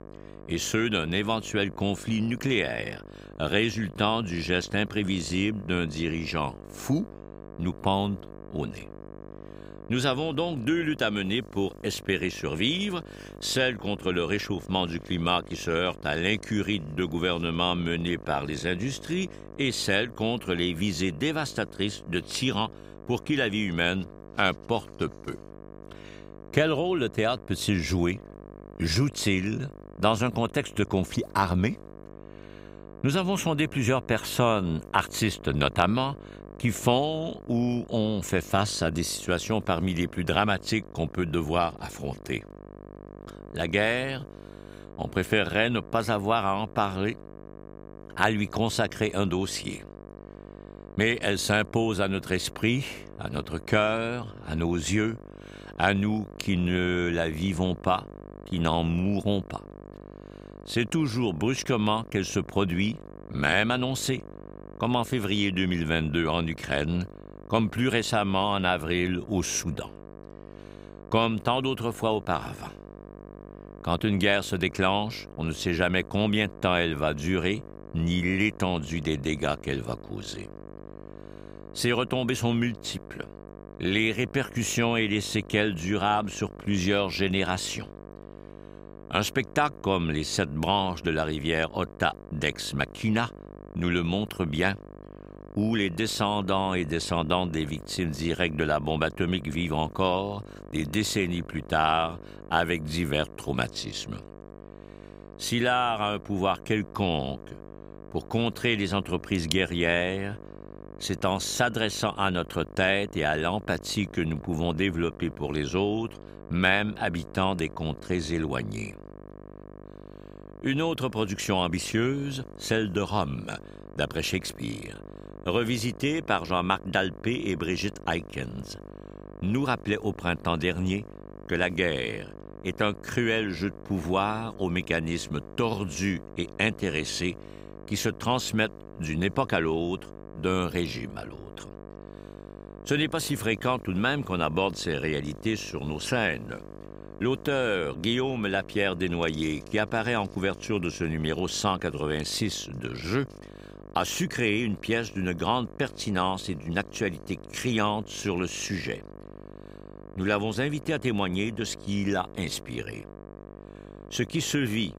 et ceux d'un éventuel conflit nucléaire, résultant du geste imprévisible d'un dirigeant fou, nous pendent au nez. Nous avons donc deux luttes à mener pour espérer survivre, celle contre le réchauffement du climat qui se heurte à l'incurie de gouvernements menés par les industries et celle contre les visées dévastatrices de tyrans pour qui la vie humaine importe peu. Quel rôle le théâtre peut-il jouer, joue-t-il, dans un contexte de conflit armé Nous avons sondé plusieurs personnes, artistes notamment, qui font ou on fait face à des situations parmi les plus dramatiques qu'on peut devoir affronter. La guerre, on préférerait ne pas avoir à en parler, à lui consacrer un dossier. Mais elle s'impose à notre esprit, à notre cœur, à nos yeux, à nous qui ne la vivons pas, qui n'en mourons pas. C'est toujours brusquement qu'elle se produit, même annoncée comme en février 2022 en Ukraine, comme plus récemment en avril au Soudan, comme tant d'autres fois auparavant. Quand une guerre se déclenche, on ne sait jamais combien de temps elle va durer ni l'étendue des dégâts qu'elle va causer. Ses retombées sont multiples, les répercussions et les séquelles durables sur plusieurs générations. Un spectacle comme les sept branches de la rivière Ota d'Ex Machina, nous le montre bien, où les descendants et descendantes des victimes directes de la bombe atomique vivent encore, des décennies plus tard, avec divers traumatismes. Si l'art a un pouvoir quelconque pour contrer les entreprises guerrières, c'est en s'adressant à notre tête et à l'empathie que nous pouvons développer pour les autres, même habitant des contrées éloignées. Une autre production ambitieuse, celle de Rome, d'après Shakespeare, revisitée par Jean-Marc Dalpé et Brigitte Aikens, nous rappelait au printemps dernier que la guerre est un cruel jeu de pouvoir aux mécanismes tordus et intéressés qui se transmettent d'une époque à l'autre, d'un régime à l'autre. Ce n'est pas si fréquent tout de même qu'on aborde ces réalités sur nos scènes. L'auteur Guillaume Lapierre Desnoyers, qui apparaît en couverture de ce numéro 186 de jeu, a su créer une pièce d'une grande pertinence et d'une actualité criante sur le sujet. Nous l'avons invité à témoigner de ce qui l'a inspiré. Ce qui se vit